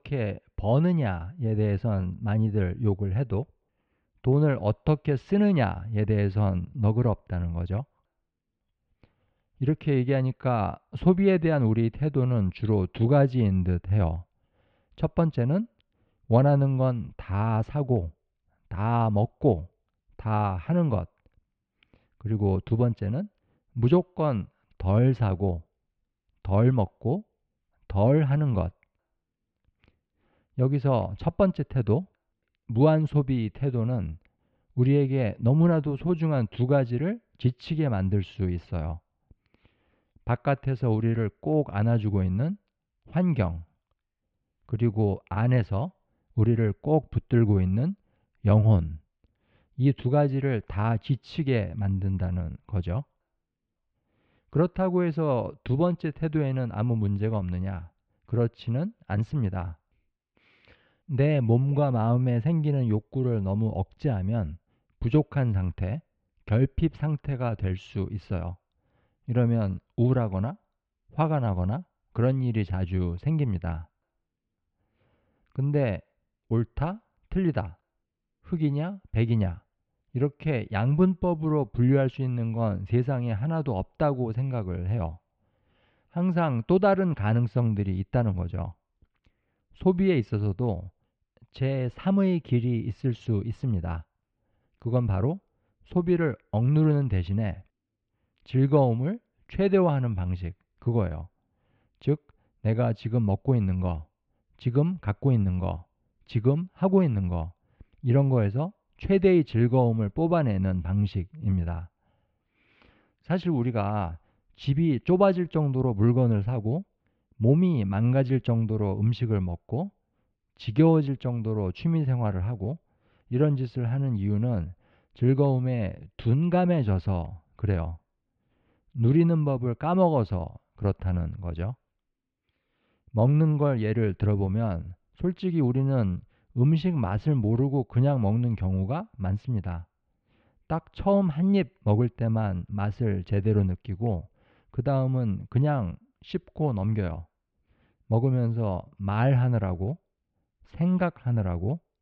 버느냐에 대해선 많이들 욕을 해도 돈을 어떻게 쓰느냐에 대해선 너그럽다는 거죠. 이렇게 얘기하니까 소비에 대한 우리 태도는 주로 두 가지인 듯 해요. 첫 번째는 원하는 건다 사고 다 먹고, 다 하는 것. 그리고 두 번째는 무조건 덜 사고, 덜 먹고, 덜 하는 것. 여기서 첫 번째 태도, 무한소비 태도는 우리에게 너무나도 소중한 두 가지를 지치게 만들 수 있어요. 바깥에서 우리를 꼭 안아주고 있는 환경, 그리고 안에서 우리를 꼭 붙들고 있는 영혼. 이두 가지를 다 지치게 만든다는 거죠. 그렇다고 해서 두 번째 태도에는 아무 문제가 없느냐? 그렇지는 않습니다. 내 몸과 마음에 생기는 욕구를 너무 억제하면 부족한 상태, 결핍 상태가 될수 있어요. 이러면 우울하거나 화가 나거나 그런 일이 자주 생깁니다. 근데 옳다? 틀리다? 흑이냐 백이냐 이렇게 양분법으로 분류할 수 있는 건 세상에 하나도 없다고 생각을 해요. 항상 또 다른 가능성들이 있다는 거죠. 소비에 있어서도 제3의 길이 있을 수 있습니다. 그건 바로 소비를 억누르는 대신에 즐거움을 최대화하는 방식 그거예요. 즉 내가 지금 먹고 있는 거, 지금 갖고 있는 거, 지금 하고 있는 거. 이런 거에서 최대의 즐거움을 뽑아내는 방식입니다. 사실 우리가 집이 좁아질 정도로 물건을 사고 몸이 망가질 정도로 음식을 먹고 지겨워질 정도로 취미 생활을 하고 이런 짓을 하는 이유는 즐거움에 둔감해져서 그래요. 누리는 법을 까먹어서 그렇다는 거죠. 먹는 걸 예를 들어보면 솔직히 우리는 음식 맛을 모르고 그냥 먹는 경우가 많습니다. 딱 처음 한입 먹을 때만 맛을 제대로 느끼고, 그 다음은 그냥 씹고 넘겨요. 먹으면서 말하느라고, 생각하느라고,